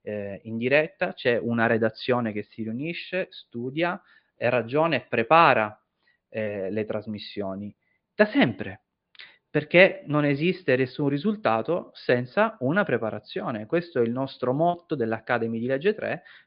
eh, in diretta, c'è una redazione che si riunisce, studia e ragiona e prepara eh, le trasmissioni da sempre. Perché non esiste nessun risultato senza una preparazione. Questo è il nostro motto dell'Accademy di Legge 3.